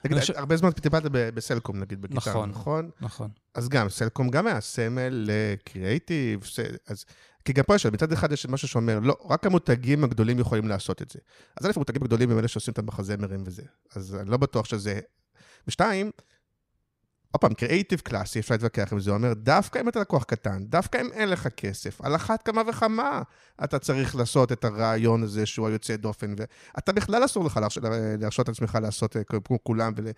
להגיד... להגיד... הרבה זמן פתיבלת בסלקום, נגיד, בקיצר, נכון? נכון. נכון. אז גם, סלקום גם היה סמל לקריאיטיב, סי... אז... כי גם פה יש מצד אחד יש משהו שאומר, לא, רק המותגים הגדולים יכולים לעשות את זה. אז אלף, המותגים הגדולים הם אלה שעושים את המחזמרים וזה, אז אני לא בטוח שזה... ושתיים, הפעם, קריאיטיב קלאסי, אפשר להתווכח עם זה, הוא אומר, דווקא אם אתה לקוח קטן, דווקא אם אין לך כסף, על אחת כמה וכמה אתה צריך לעשות את הרעיון הזה שהוא היוצא דופן, ואתה בכלל אסור לך להרשות לעצמך לעשות כולם